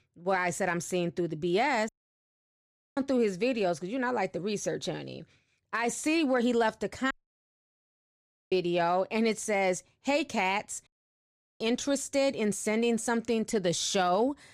where well, i said i'm seeing through the bs going through his videos because you're not know, like the research honey I see where he left a comment video and it says, Hey, cats, interested in sending something to the show